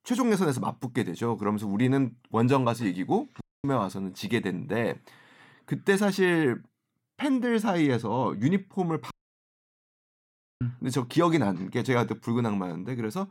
최종 예선에서 맞붙게 되죠. 그러면서 우리는 원정 가서 이기고 우리 홈에 와서는 지게 됐는데 그때 사실 팬들 사이에서 유니폼을 바꿔 음. 근데 저 기억이 나는 게 제가 또 붉은 악마였는데 그래서